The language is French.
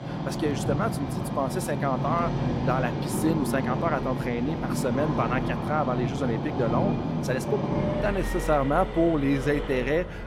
parce que justement tu me que tu pensais 50 heures dans la piscine ou 50 heures à t'entraîner par semaine pendant 4 ans avant les Jeux Olympiques de Londres, ça laisse pas beaucoup de temps nécessairement pour les intérêts euh,